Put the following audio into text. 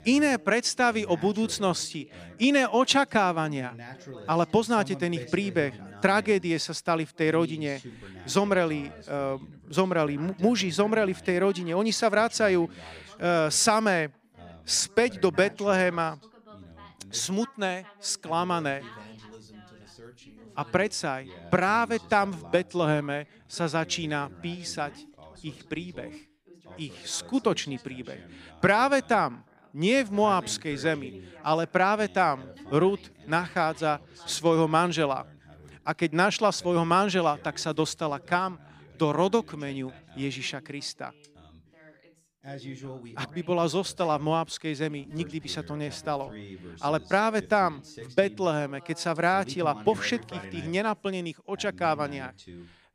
iné predstavy o budúcnosti, iné očakávania, ale poznáte ten ich príbeh. Tragédie sa stali v tej rodine, zomreli, zomreli muži, zomreli v tej rodine. Oni sa vracajú samé späť do Betlehema, smutné, sklamané. A predsa aj práve tam v Betleheme sa začína písať ich príbeh ich skutočný príbeh. Práve tam, nie v Moabskej zemi, ale práve tam Rud nachádza svojho manžela. A keď našla svojho manžela, tak sa dostala kam? Do rodokmenu Ježiša Krista. Ak by bola zostala v Moabskej zemi, nikdy by sa to nestalo. Ale práve tam, v Betleme, keď sa vrátila po všetkých tých nenaplnených očakávaniach